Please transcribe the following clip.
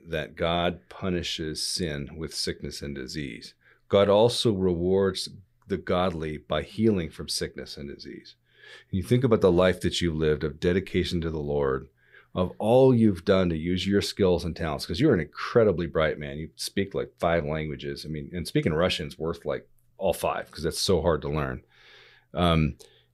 that God punishes sin with sickness and disease. God also rewards. The godly by healing from sickness and disease. And you think about the life that you've lived of dedication to the Lord, of all you've done to use your skills and talents, because you're an incredibly bright man. You speak like five languages. I mean, and speaking Russian is worth like all five because that's so hard to learn.